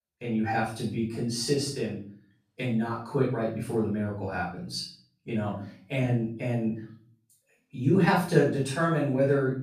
and you have to be consistent and not quit right before the miracle happens. You know yeah. and and you have to determine whether